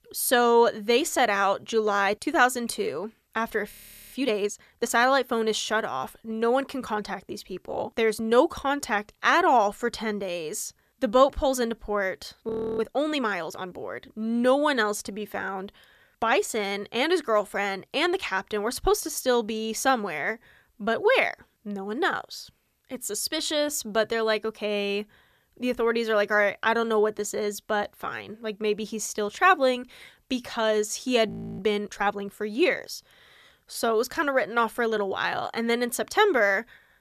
So they set out July 2002 after a few days. The satellite phone is shut off. No one can contact these people. There's no contact at all for 10 days. The boat pulls into port with only Miles on board, no one else to be found. Bison and his girlfriend and the captain were supposed to still be somewhere, but where? No one knows. It's suspicious, but they're like, okay. The authorities are like, all right, I don't know what this is, but fine. Like maybe he's still traveling because he had been traveling for years. So it was kind of written off for a little while. And then in September,